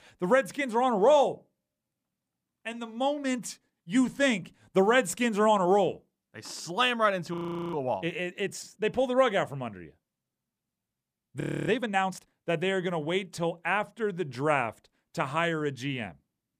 the redskins are on a roll and the moment you think the redskins are on a roll they slam right into a wall it, it, it's they pull the rug out from under you they've announced that they are gonna wait till after the draft to hire a GM,